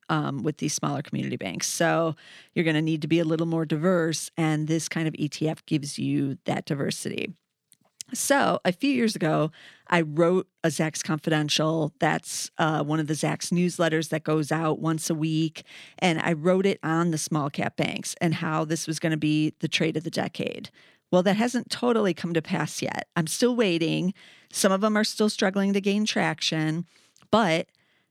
um, with these smaller community banks so you're going to need to be a little more diverse and this kind of etf gives you that diversity so, a few years ago, I wrote a Zach's confidential. That's uh, one of the Zach's newsletters that goes out once a week. And I wrote it on the small cap banks and how this was going to be the trade of the decade. Well, that hasn't totally come to pass yet. I'm still waiting. Some of them are still struggling to gain traction. But